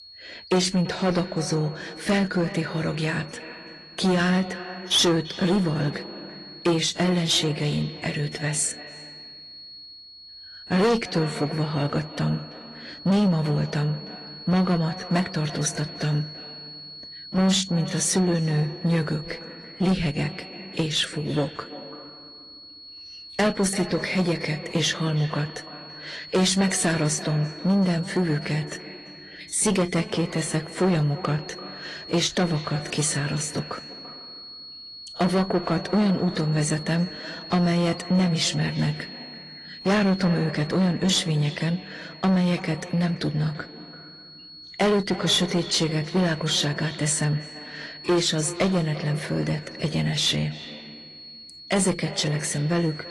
és mint hadakozó, felkölti haragját, kiált, sőt rivalg, és ellenségein erőt vesz. Régtől fogva hallgattam, néma voltam, magamat megtartóztattam. Most, mint a szülőnő, nyögök, lihegek és fúvok. Elposztítok hegyeket és halmokat, és megszárasztom minden fűvüket, szigetekké teszek folyamokat, és tavakat kiszárasztok. A vakokat olyan úton vezetem, amelyet nem ismernek. Járatom őket olyan ösvényeken, amelyeket nem tudnak. Előttük a sötétséget világosságá teszem, és az egyenetlen földet egyenesé. Ezeket cselekszem velük,